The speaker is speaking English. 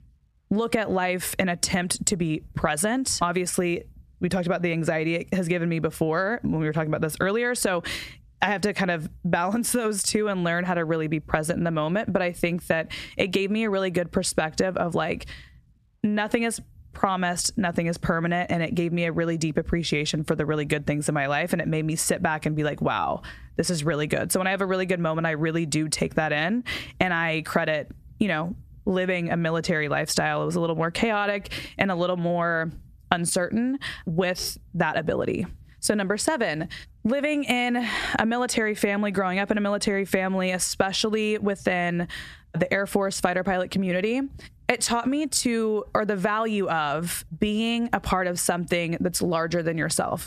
Look at life and attempt to be present. Obviously, we talked about the anxiety it has given me before when we were talking about this earlier. So I have to kind of balance those two and learn how to really be present in the moment. But I think that it gave me a really good perspective of like, nothing is promised, nothing is permanent. And it gave me a really deep appreciation for the really good things in my life. And it made me sit back and be like, wow, this is really good. So when I have a really good moment, I really do take that in and I credit, you know, Living a military lifestyle. It was a little more chaotic and a little more uncertain with that ability. So, number seven, living in a military family, growing up in a military family, especially within the Air Force fighter pilot community, it taught me to, or the value of being a part of something that's larger than yourself.